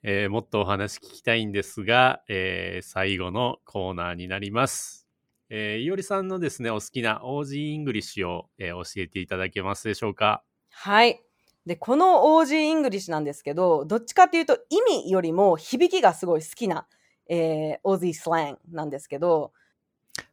えー、もっとお話し聞きたいんですが、えー、最後のコーナーになります。y o r さんのですね、お好きな、えージーイングリッシュを教えていただけますでしょうか。はい。で、このオージーイングリッシュなんですけど、どっちかというと、意味よりも、響きがすごい好きな、オ、えーージラングなんですけど